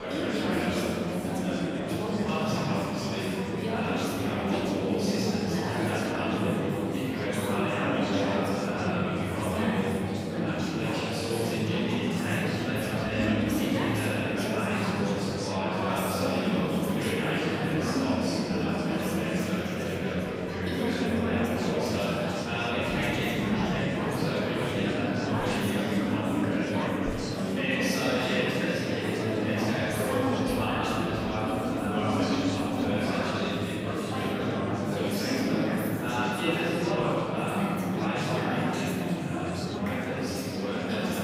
и биологическими родителями, условно клиентом. Биологические родители передают гонорар заблаговременно, и сурмамы рожают спокойно, зная, что ничего с их денежками не случится. Но не всегда все происходит радужно. А особенно, если суррогатная мама напрямую коммуницирует с родителями. И я понимаю страх этих девочек. Она сейчас ребенка отдаст, от ребенка откажется, и, грубо говоря, ее просто кинут. Такое бывает. И самое страшное, что ты потом ничего не докажешь. Поэтому, если меня слушают суррогатные мамы, знаете, я на вашей стороне. Подготовьтесь и